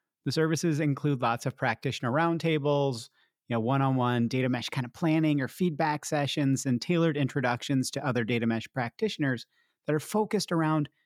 The services include lots of practitioner roundtables. Know, one-on-one data mesh kind of planning or feedback sessions and tailored introductions to other data mesh practitioners that are focused around